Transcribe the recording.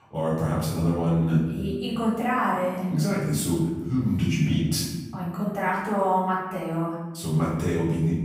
or perhaps another one. Incontrare. Exactly. So whom did you meet? Ho incontrato Matteo. So Matteo being the